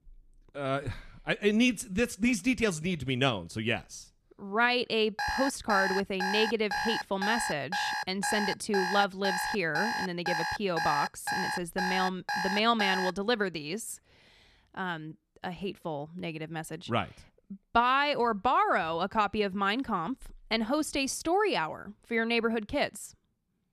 Uh, it needs this. These details need to be known. So yes write a postcard with a negative hateful message and send it to love lives here and then they give a po box and it says the mail the mailman will deliver these um, a hateful negative message right buy or borrow a copy of mein kampf and host a story hour for your neighborhood kids